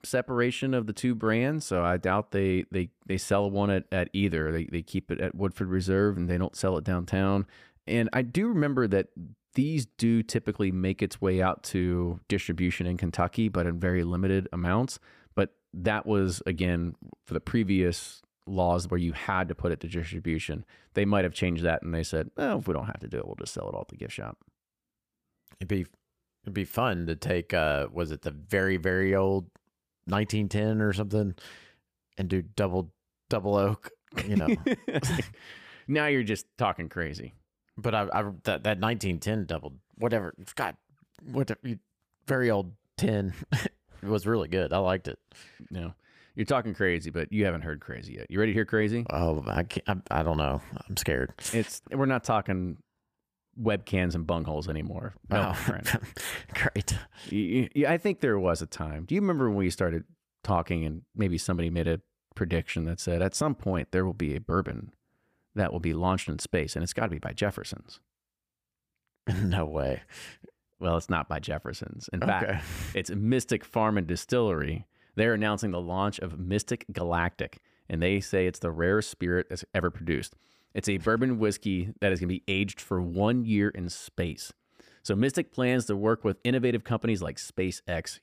separation of the two brands. So I doubt they, they, they sell one at, at either. They, they keep it at Woodford Reserve and they don't sell it downtown. And I do remember that these do typically make its way out to distribution in Kentucky, but in very limited amounts. But that was, again, for the previous laws where you had to put it to distribution. They might have changed that and they said, well, oh, if we don't have to do it, we'll just sell it all at the gift shop. Hey, be. It'd be fun to take uh, was it the very very old, nineteen ten or something, and do double double oak, you know. like, now you're just talking crazy, but I I that nineteen ten double whatever God, what the, very old ten, it was really good. I liked it. know you're talking crazy, but you haven't heard crazy yet. You ready to hear crazy? Oh, I can't, I, I don't know. I'm scared. It's we're not talking webcams and bungholes anymore. No wow. Great. I think there was a time. Do you remember when we started talking and maybe somebody made a prediction that said at some point there will be a bourbon that will be launched in space and it's got to be by Jeffersons. No way. Well it's not by Jefferson's. In okay. fact, it's Mystic Farm and Distillery. They're announcing the launch of Mystic Galactic. And they say it's the rarest spirit that's ever produced. It's a bourbon whiskey that is going to be aged for one year in space. So Mystic plans to work with innovative companies like SpaceX,